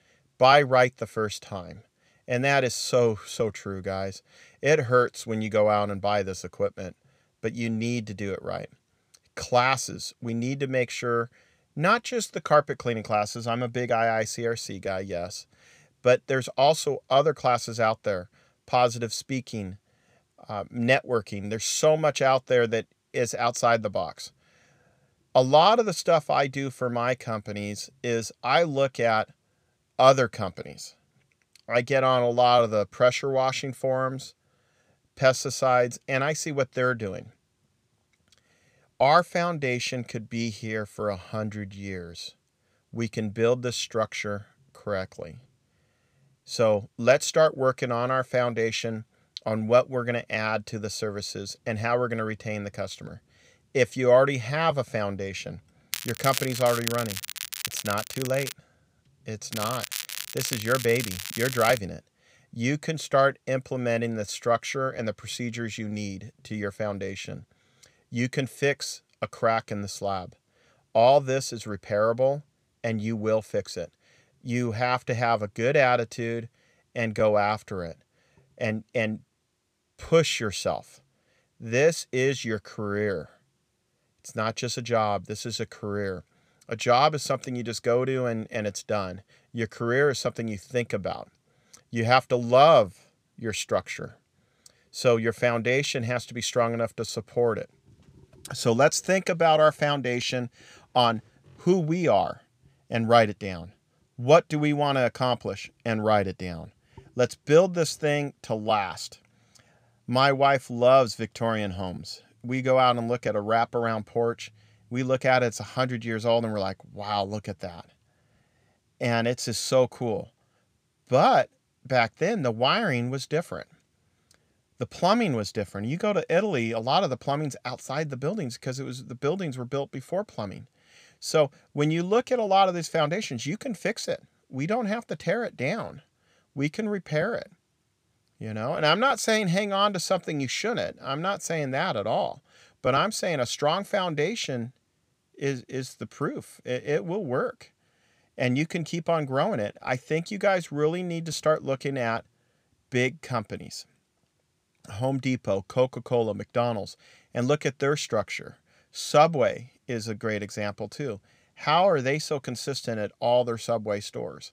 Buy right the first time. And that is so, so true, guys. It hurts when you go out and buy this equipment, but you need to do it right. Classes, we need to make sure not just the carpet cleaning classes. I'm a big IICRC guy, yes. But there's also other classes out there positive speaking, uh, networking. There's so much out there that is outside the box a lot of the stuff i do for my companies is i look at other companies i get on a lot of the pressure washing forums pesticides and i see what they're doing our foundation could be here for a hundred years we can build this structure correctly so let's start working on our foundation on what we're going to add to the services and how we're going to retain the customer if you already have a foundation, your company's already running. It's not too late. It's not. This is your baby. You're driving it. You can start implementing the structure and the procedures you need to your foundation. You can fix a crack in the slab. All this is repairable and you will fix it. You have to have a good attitude and go after it and, and push yourself. This is your career. It's not just a job. This is a career. A job is something you just go to and, and it's done. Your career is something you think about. You have to love your structure. So, your foundation has to be strong enough to support it. So, let's think about our foundation on who we are and write it down. What do we want to accomplish? And write it down. Let's build this thing to last. My wife loves Victorian homes. We go out and look at a wraparound porch. We look at it, it's hundred years old and we're like, wow, look at that. And it's just so cool. But back then the wiring was different. The plumbing was different. You go to Italy, a lot of the plumbing's outside the buildings because it was the buildings were built before plumbing. So when you look at a lot of these foundations, you can fix it. We don't have to tear it down. We can repair it. You know, and I'm not saying hang on to something you shouldn't. I'm not saying that at all. But I'm saying a strong foundation is, is the proof. It, it will work and you can keep on growing it. I think you guys really need to start looking at big companies Home Depot, Coca Cola, McDonald's, and look at their structure. Subway is a great example too. How are they so consistent at all their Subway stores?